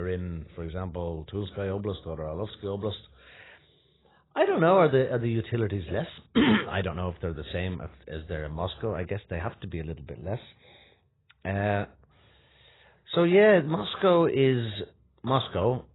in, for example, Tulskay Oblast or Alovsky Oblast. I don't know, are the are the utilities less? I don't know if they're the same as they're in Moscow. I guess they have to be a little bit less. Uh, so yeah, Moscow is Moscow,